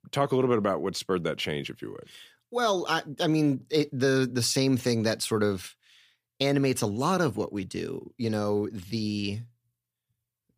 talk a little bit about what spurred that change if you would well i, I mean it, the the same thing that sort of animates a lot of what we do you know the